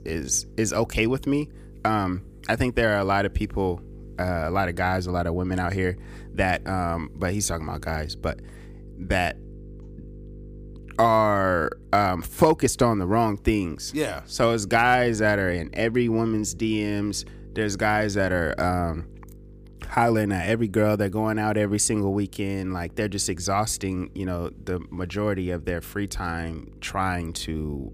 is, is okay with me. Um, I think there are a lot of people, uh, a lot of guys, a lot of women out here that, um, but he's talking about guys, but that are, um, focused on the wrong things. Yeah. So it's guys that are in every woman's DMs. There's guys that are, um, hollering at every girl they're going out every single weekend like they're just exhausting you know the majority of their free time trying to